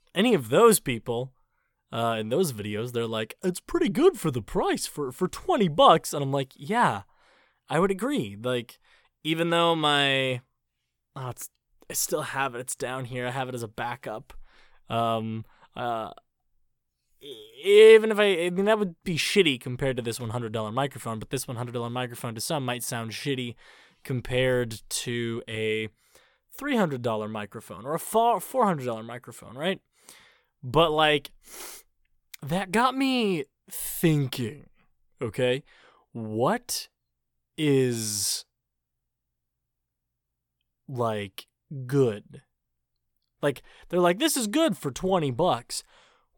any of those people uh, in those videos they're like it's pretty good for the price for for 20 bucks and i'm like yeah i would agree like even though my oh, it's, i still have it it's down here i have it as a backup um uh even if i, I mean, that would be shitty compared to this $100 microphone but this $100 microphone to some might sound shitty compared to a $300 microphone or a $400 microphone, right? But like that got me thinking. Okay? What is like good? Like they're like this is good for 20 bucks.